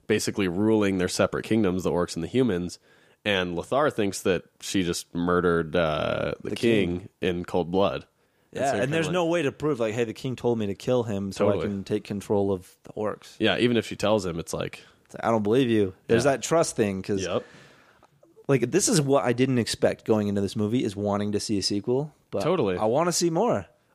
basically ruling their separate kingdoms, the orcs and the humans. And Lothar thinks that she just murdered uh, the, the king, king in cold blood. Yeah, and, so and there's like, no way to prove, like, hey, the king told me to kill him so totally. I can take control of the orcs. Yeah, even if she tells him, it's like... It's, I don't believe you. There's yeah. that trust thing because, yep. like, this is what I didn't expect going into this movie is wanting to see a sequel. But totally. I want to see more.